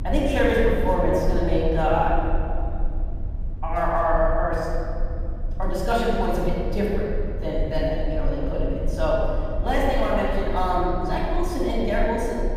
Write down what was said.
I think Trevor's performance is gonna make uh, our, our our our discussion points a bit different than than uh, you know they could have been so last thing I want to mention um Zach Wilson and Garrett Wilson